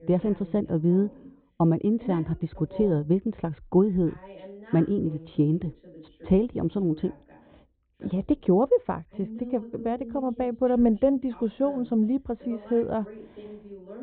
det er så interessant at vide, om man internt har diskuteret, hvilken slags godhed man egentlig tjente. Talte de om sådan nogle ting? Ja, det gjorde vi faktisk. Det kan være, det kommer bag på dig. Men den diskussion, som lige præcis hedder...